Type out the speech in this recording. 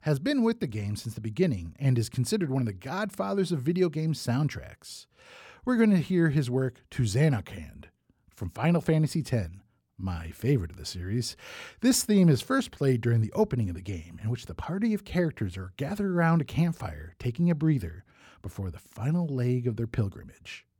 has been with the game since the beginning and is considered one of the godfathers of video game soundtracks. We're going to hear his work "Tuzanakand" from Final Fantasy X, my favorite of the series. This theme is first played during the opening of the game, in which the party of characters are gathered around a campfire, taking a breather before the final leg of their pilgrimage.